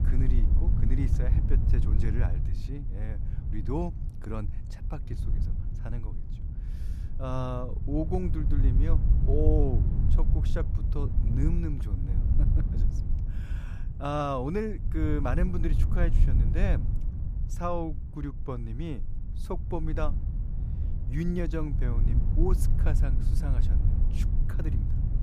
그늘이 있고, 그늘이 있어야 햇볕의 존재를 알듯이, 예, 우리도 그런 쳇바퀴 속에서 사는 거겠죠. 아, 5022님이요, 오, 첫곡 시작부터 늠늠 좋네요. 하셨습니다 아, 오늘 그 많은 분들이 축하해 주셨는데, 4596번님이 속보입니다. 윤여정 배우님, 오스카상 수상하셨네요. 축하드립니다.